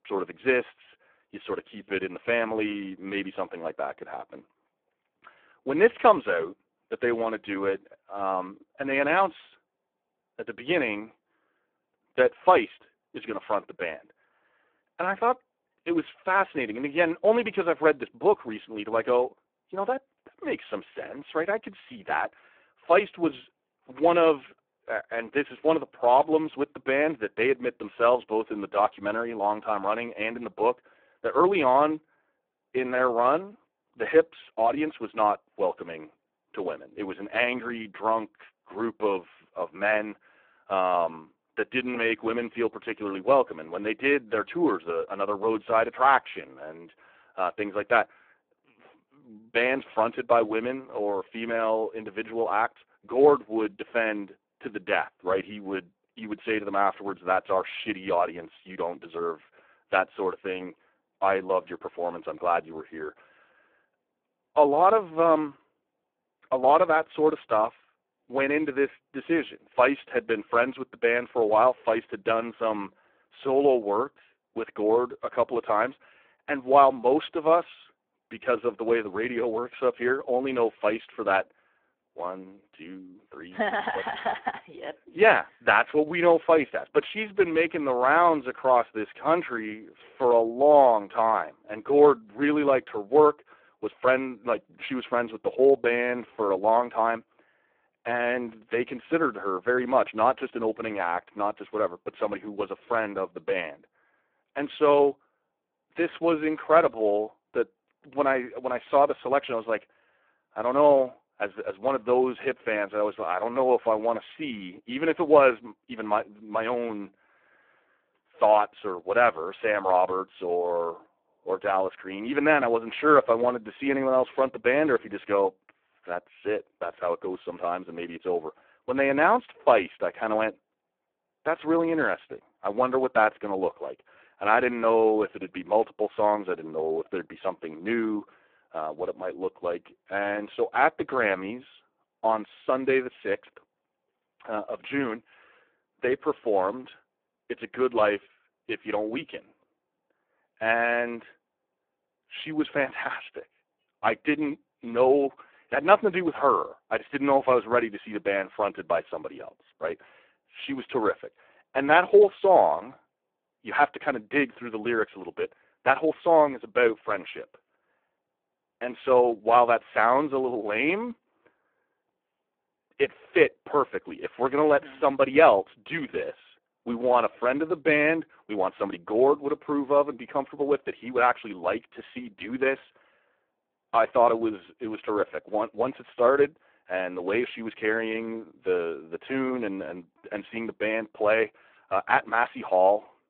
sort of exists. You sort of keep it in the family, maybe something like that could happen. When this comes out, that they want to do it, um, and they announce at the beginning that Feist is going to front the band. And I thought it was fascinating. And again, only because I've read this book recently do I go, you know, that, that makes some sense, right? I could see that. Feist was one of, and this is one of the problems with the band that they admit themselves, both in the documentary, long time running, and in the book, that early on in their run, the hip's audience was not welcoming to women. It was an angry, drunk group of of men um, that didn't make women feel particularly welcome. And when they did their tours, uh, another roadside attraction and uh, things like that. F- bands fronted by women or female individual acts, Gord would defend to the death. Right, he would he would say to them afterwards, "That's our shitty audience. You don't deserve that sort of thing. I loved your performance. I'm glad you were here." A lot of um a lot of that sort of stuff went into this decision. Feist had been friends with the band for a while. Feist had done some solo work with Gord a couple of times. And while most of us, because of the way the radio works up here, only know Feist for that one, two, three. yep. Yeah. That's what we know Feist as. But she's been making the rounds across this country for a long time. And Gord really liked her work. Was friend like she was friends with the whole band for a long time, and they considered her very much—not just an opening act, not just whatever—but somebody who was a friend of the band. And so, this was incredible. That when I when I saw the selection, I was like, I don't know, as as one of those hip fans, that I always I don't know if I want to see even if it was even my my own thoughts or whatever, Sam Roberts or. Or Dallas Green. Even then, I wasn't sure if I wanted to see anyone else front the band, or if you just go. That's it. That's how it goes sometimes, and maybe it's over. When they announced Feist, I kind of went. That's really interesting. I wonder what that's going to look like. And I didn't know if it'd be multiple songs. I didn't know if there'd be something new. Uh, what it might look like. And so at the Grammys on Sunday the sixth uh, of June, they performed. It's a good life if you don't weaken, and. She was fantastic. I didn't know, it had nothing to do with her. I just didn't know if I was ready to see the band fronted by somebody else, right? She was terrific. And that whole song, you have to kind of dig through the lyrics a little bit. That whole song is about friendship. And so while that sounds a little lame, it fit perfectly. If we're going to let mm-hmm. somebody else do this, we want a friend of the band, we want somebody Gord would approve of and be comfortable with that he would actually like to see do this. I thought it was it was terrific. Once it started and the way she was carrying the the tune and and and seeing the band play uh, at Massey Hall,